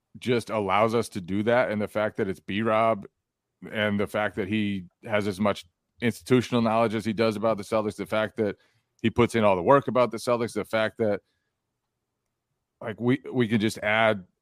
just allows us to do that. And the fact that it's B Rob and the fact that he has as much institutional knowledge as he does about the Celtics, the fact that he puts in all the work about the Celtics, the fact that like we we can just add